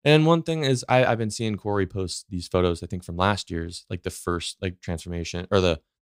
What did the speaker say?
And one thing is I, I've been seeing Corey post these photos, I think, from last year's, like the first like transformation or the,